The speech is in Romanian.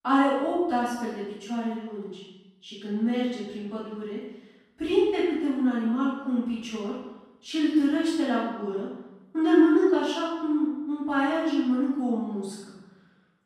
Are opt astfel de picioare lungi și când merge prin pădure, prinde câte un animal cu un picior și îl târăște la gură unde îl mănâncă așa cum un paian îl mănâncă o muscă.